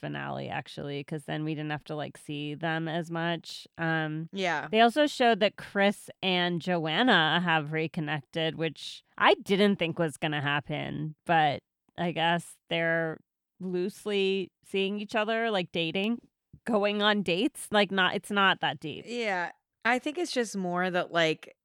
actually cuz then we didn't have to like see them as much. Um yeah. They also showed that Chris and Joanna have reconnected, which I didn't think was going to happen, but I guess they're loosely seeing each other, like dating, going on dates, like not it's not that deep. Yeah i think it's just more that like